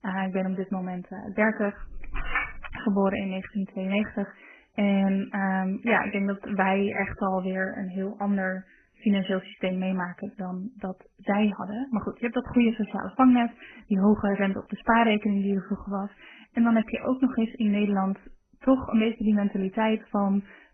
Uh, ik ben op dit moment uh, 30. Geboren in 1992 en um, ja, ik denk dat wij echt alweer een heel ander financieel systeem meemaken dan dat zij hadden. Maar goed, je hebt dat goede sociale vangnet, die hoge rente op de spaarrekening die er vroeger was. En dan heb je ook nog eens in Nederland toch een beetje die mentaliteit van